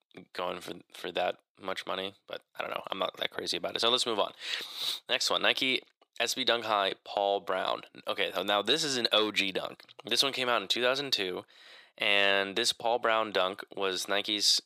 going for, for that much money, but I don't know. I'm not that crazy about it. So let's move on. Next one, Nike. SB Dunk High, Paul Brown. Okay, so now this is an OG Dunk. This one came out in two thousand two, and this Paul Brown Dunk was Nike's